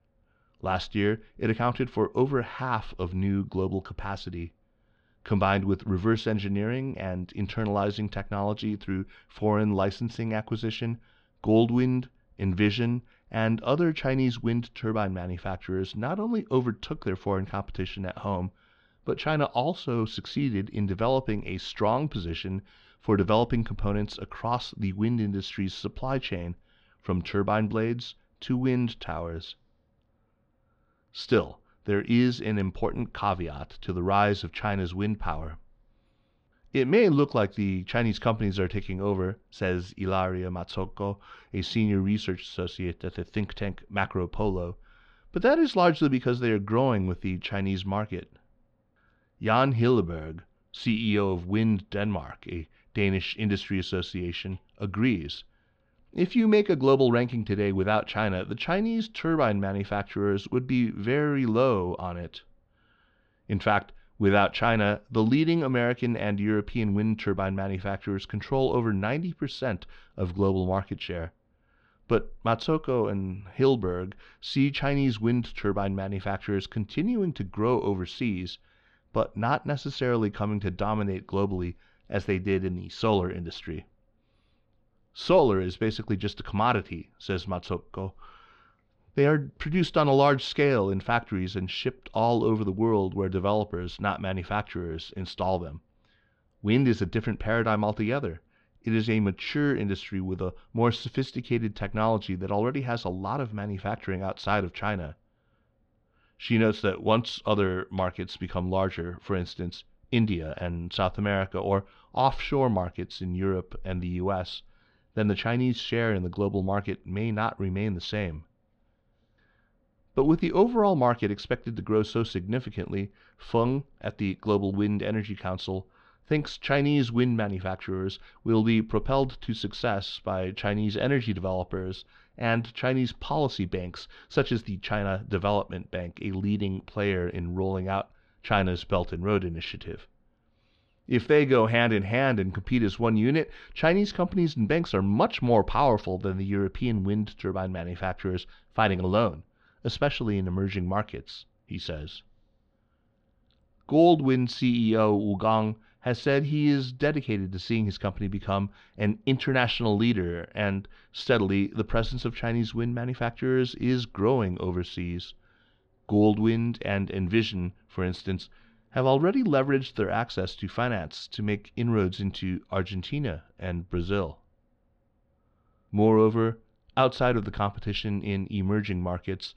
Last year, it accounted for over half of new global capacity. Combined with reverse engineering and internalizing technology through foreign licensing acquisition, Goldwind, Envision, and other Chinese wind turbine manufacturers not only overtook their foreign competition at home, but China also succeeded in developing a strong position for developing components across the wind industry's supply chain from turbine blades to wind towers. Still, there is an important caveat to the rise of China's wind power. It may look like the Chinese companies are taking over, says Ilaria Matsoko, a senior research associate at the think tank macropolo, but that is largely because they are growing with the Chinese market. Jan Hilleberg, CEO of Wind Denmark, a Danish industry association, agrees if you make a global ranking today without China, the Chinese turbine manufacturers would be very low on it. In fact, without China, the leading American and European wind turbine manufacturers control over 90% of global market share. But Matsoko and Hilberg see Chinese wind turbine manufacturers continuing to grow overseas, but not necessarily coming to dominate globally as they did in the solar industry. Solar is basically just a commodity, says Matsuko. They are produced on a large scale in factories and shipped all over the world where developers, not manufacturers, install them. Wind is a different paradigm altogether. It is a mature industry with a more sophisticated technology that already has a lot of manufacturing outside of China. She notes that once other markets become larger, for instance, India and South America or offshore markets in Europe and the US, then the Chinese share in the global market may not remain the same. But with the overall market expected to grow so significantly, Feng at the Global Wind Energy Council thinks Chinese wind manufacturers will be propelled to success by Chinese energy developers and Chinese policy banks, such as the China Development Bank, a leading player in rolling out China's Belt and Road Initiative. If they go hand in hand and compete as one unit, Chinese companies and banks are much more powerful than the European wind turbine manufacturers fighting alone, especially in emerging markets, he says. Goldwind CEO Wu Gang has said he is dedicated to seeing his company become an international leader, and steadily, the presence of Chinese wind manufacturers is growing overseas. Goldwind and Envision, for instance, have already leveraged their access to finance to make inroads into Argentina and Brazil. Moreover, outside of the competition in emerging markets,